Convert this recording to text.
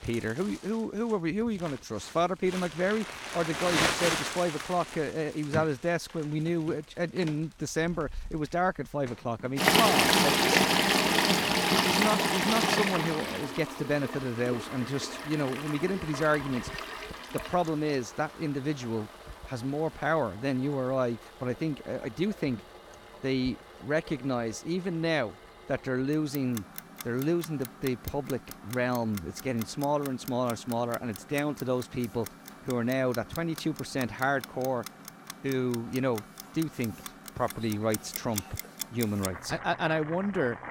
Peter. Who who who are we? Who are you going to trust? Father Peter McVary or the guy who said it was five o'clock? Uh, uh, he was at his desk when we knew. It, uh, in December, it was dark at five o'clock. I mean, come on! Like he's he, he's not he's not someone who is gets the benefit of it out. And just you know, when we get into these arguments, the problem is that individual has more power than you or i but i think i do think they recognize even now that they're losing they're losing the, the public realm it's getting smaller and smaller and smaller and it's down to those people who are now that 22% hardcore who you know do think property rights trump human rights and, and i wonder